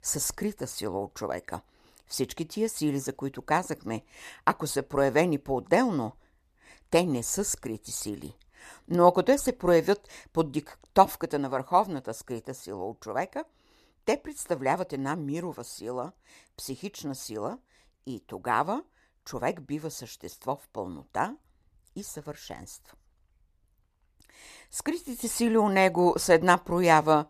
са скрита сила от човека. Всички тия сили, за които казахме, ако са проявени по-отделно, те не са скрити сили. Но ако те се проявят под диктовката на върховната скрита сила от човека, те представляват една мирова сила, психична сила, и тогава човек бива същество в пълнота и съвършенство. Скритите сили у него са една проява